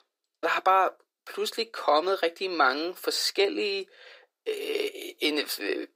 Der har bare pludselig kommet rigtig mange forskellige øh, ind- f-